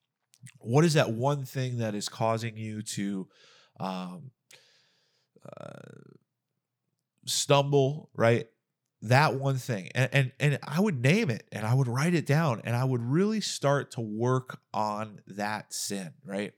what is that one thing that is causing you to um, uh, stumble right that one thing and, and and i would name it and i would write it down and i would really start to work on that sin right